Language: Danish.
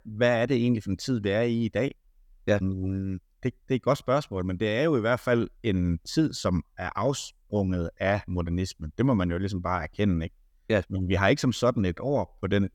hvad er det egentlig for en tid, vi er i i dag? Ja. Det, det er et godt spørgsmål, men det er jo i hvert fald en tid, som er afsprunget af modernismen. Det må man jo ligesom bare erkende, ikke? Ja, men vi har ikke som sådan et år på den